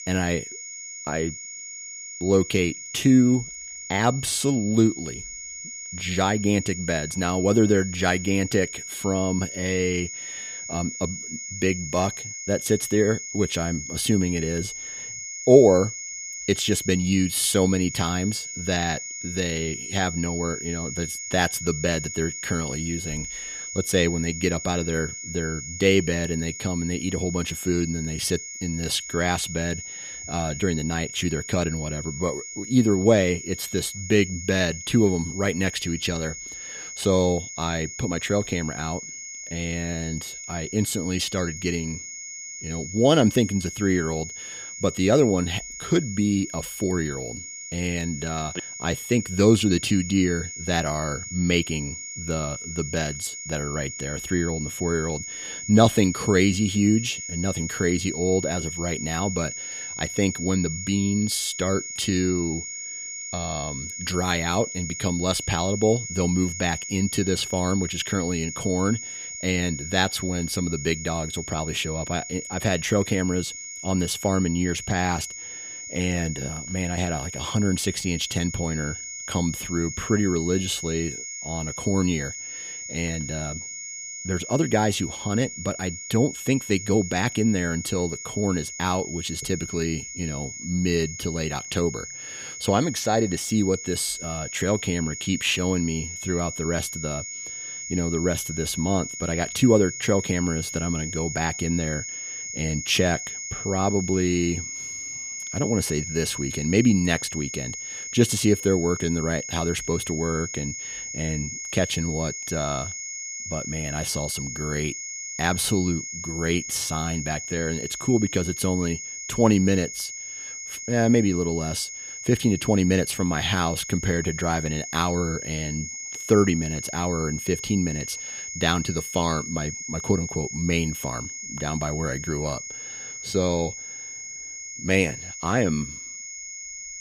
and I, I locate two absolutely gigantic beds. Now, whether they're gigantic from a um, a big buck that sits there, which I'm assuming it is, or it's just been used so many times that they have nowhere, you know, that's that's the bed that they're currently using let's say when they get up out of their, their day bed and they come and they eat a whole bunch of food and then they sit in this grass bed uh, during the night chew their cud and whatever but either way it's this big bed two of them right next to each other so i put my trail camera out and i instantly started getting you know one i'm thinking is a three year old but the other one could be a four year old and uh, i think those are the two deer that are making the the beds that are right there three-year-old and the four-year-old nothing crazy huge and nothing crazy old as of right now but i think when the beans start to um dry out and become less palatable they'll move back into this farm which is currently in corn and that's when some of the big dogs will probably show up I, i've had trail cameras on this farm in years past and uh, man i had a, like a 160 inch ten pointer come through pretty religiously on a corn year, and uh, there's other guys who hunt it, but I don't think they go back in there until the corn is out, which is typically you know mid to late October. So I'm excited to see what this uh, trail camera keeps showing me throughout the rest of the, you know the rest of this month. But I got two other trail cameras that I'm going to go back in there and check probably. I don't want to say this weekend, maybe next weekend, just to see if they're working the right how they're supposed to work and and catching what uh but man, I saw some great absolute great sign back there and it's cool because it's only 20 minutes eh, maybe a little less, 15 to 20 minutes from my house compared to driving an hour and 30 minutes, hour and 15 minutes down to the farm, my my quote unquote main farm down by where I grew up. So Man, I am